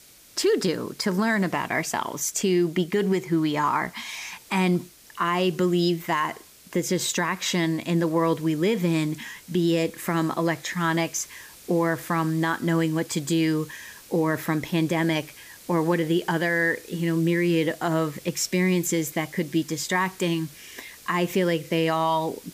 to do, to learn about ourselves, to be good with who we are. And I believe that the distraction in the world we live in, be it from electronics, or from not knowing what to do or from pandemic or what are the other you know myriad of experiences that could be distracting i feel like they all